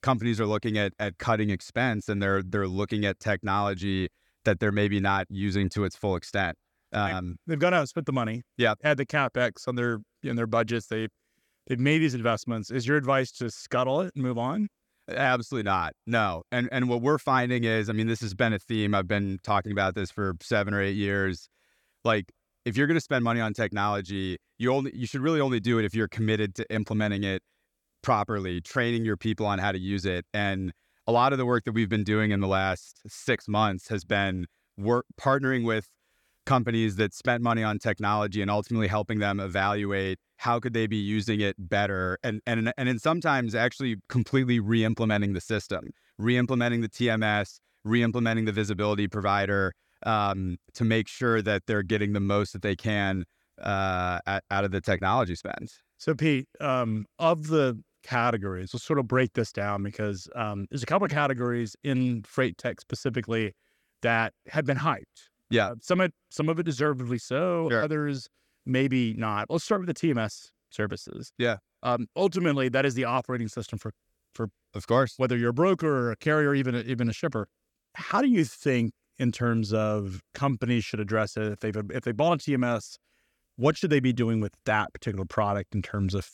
companies are looking at at cutting expense and they're they're looking at technology that they're maybe not using to its full extent. Um, they've gone out and spent the money. Yeah. had the capex on their, in their budgets, they They made these investments. Is your advice to scuttle it and move on? Absolutely not. No. And and what we're finding is, I mean, this has been a theme. I've been talking about this for seven or eight years. Like, if you're going to spend money on technology, you only you should really only do it if you're committed to implementing it properly, training your people on how to use it, and a lot of the work that we've been doing in the last six months has been work partnering with. Companies that spent money on technology and ultimately helping them evaluate how could they be using it better, and and and sometimes actually completely re-implementing the system, re-implementing the TMS, re-implementing the visibility provider um, to make sure that they're getting the most that they can uh, out of the technology spends. So, Pete, um, of the categories, we'll sort of break this down because um, there's a couple of categories in freight tech specifically that had been hyped. Yeah, uh, some had, some of it deservedly so. Sure. Others maybe not. Let's we'll start with the TMS services. Yeah. Um, ultimately, that is the operating system for, for of course whether you're a broker or a carrier, even a, even a shipper. How do you think in terms of companies should address it if they if they bought a TMS? What should they be doing with that particular product in terms of